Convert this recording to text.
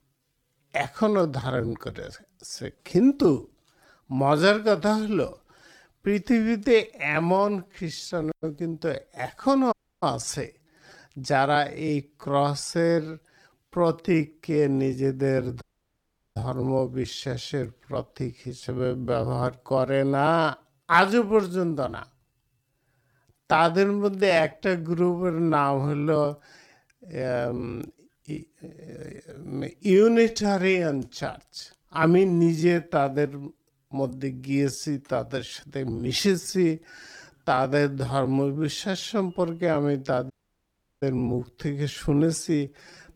کسر بس اارن کرتا ہل پریتھتے ایمن خیسٹانے جا کر پرتکے نجی دموشن پروہار کرنا آج پورن مدد ایک گروپ نام ہلٹر چارچ ہمیں نجے تر مدے گیسی ترقی مشے تعداد سمپرکے ہمیں تر مختلف